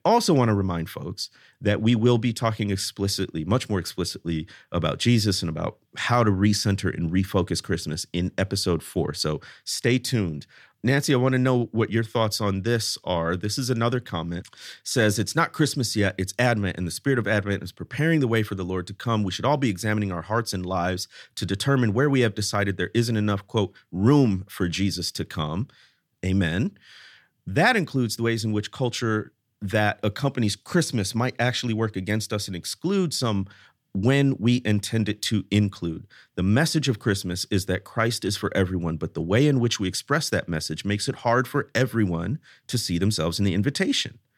also want to remind folks. That we will be talking explicitly, much more explicitly, about Jesus and about how to recenter and refocus Christmas in episode four. So stay tuned. Nancy, I wanna know what your thoughts on this are. This is another comment it says, It's not Christmas yet, it's Advent, and the spirit of Advent is preparing the way for the Lord to come. We should all be examining our hearts and lives to determine where we have decided there isn't enough, quote, room for Jesus to come. Amen. That includes the ways in which culture, that accompanies Christmas might actually work against us and exclude some when we intend it to include. The message of Christmas is that Christ is for everyone, but the way in which we express that message makes it hard for everyone to see themselves in the invitation.